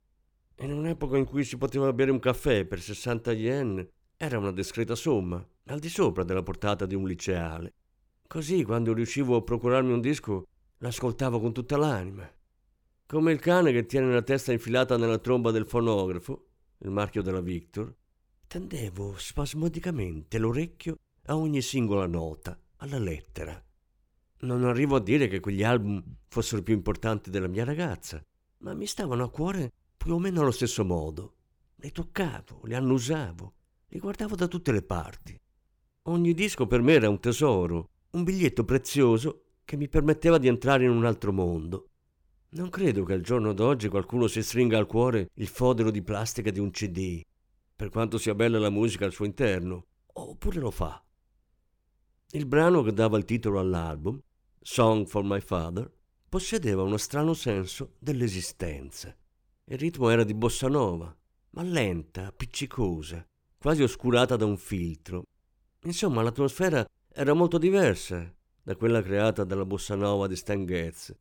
In un'epoca in cui si poteva bere un caffè per 60 yen, era una discreta somma, al di sopra della portata di un liceale. Così quando riuscivo a procurarmi un disco, l'ascoltavo con tutta l'anima. Come il cane che tiene la testa infilata nella tromba del fonografo, il marchio della Victor, tendevo spasmodicamente l'orecchio a ogni singola nota, alla lettera. Non arrivo a dire che quegli album fossero più importanti della mia ragazza, ma mi stavano a cuore più o meno allo stesso modo. Li toccavo, li annusavo, li guardavo da tutte le parti. Ogni disco per me era un tesoro, un biglietto prezioso che mi permetteva di entrare in un altro mondo. Non credo che al giorno d'oggi qualcuno si stringa al cuore il fodero di plastica di un CD per quanto sia bella la musica al suo interno, oppure lo fa. Il brano che dava il titolo all'album, Song for My Father, possedeva uno strano senso dell'esistenza. Il ritmo era di bossa nova, ma lenta, appiccicosa, quasi oscurata da un filtro. Insomma, l'atmosfera era molto diversa da quella creata dalla bossa nova di Stan Getz